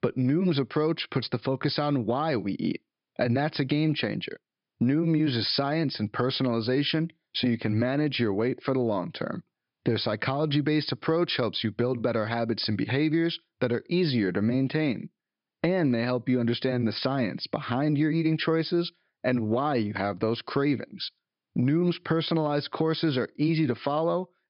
But Noom's approach puts the focus on why we eat, and that's a game changer. Noom uses science and personalization so you can manage your weight for the long term. Their psychology based approach helps you build better habits and behaviors that are easier to maintain. And they help you understand the science behind your eating choices and why you have those cravings. Noom's personalized courses are easy to follow